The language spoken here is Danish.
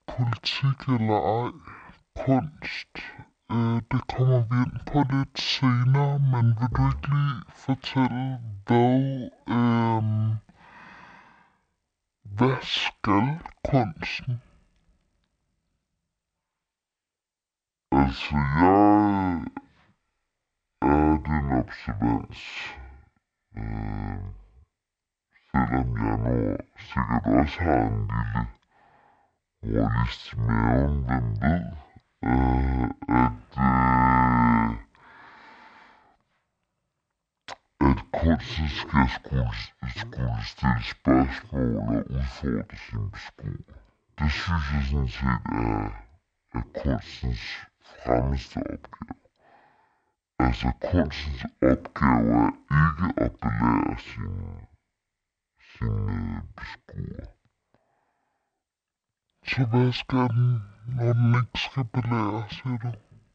politik eller ej kunst, øh, det kommer vi ind på lidt senere, men vil mm. du ikke lige fortælle, hvad, øh, hvad skal kunsten? Altså, jeg er den observans, øh, selvom jeg nu sikkert også har en lille moralist i maven, hvem ved, øh, at... Øh, at kunsten skal skulle, skulle stille spørgsmål og udfordre sin beskuer. Det synes jeg sådan set er, er kunstens fremmeste opgave. Altså kunstens opgave er ikke at belære sin sin beskuer. Så hvad skal den, når den ikke skal belære? Siger du?